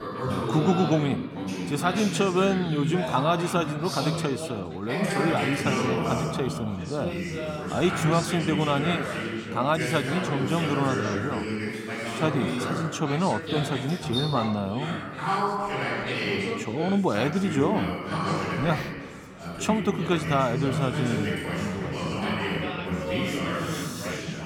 네. 아, 9990님. 제 사진첩은 요즘 강아지 사진으로 가득 차 있어요. 원래는 저희 아이 사진으로 가득 차 있었는데 아이 중학생 되고 나니 강아지 사진이 점점 늘어나더라고요. 저디 사진첩에는 어떤 사진이 제일 많나요? 저는 뭐 애들이죠. 그냥 처음부터 끝까지 다 애들 사진인 것 같아요.